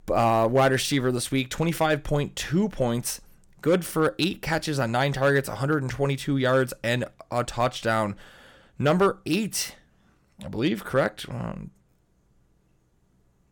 uh, wide receiver this week. 25.2 points. Good for eight catches on nine targets, 122 yards, and a touchdown. Number eight, I believe, correct? Um,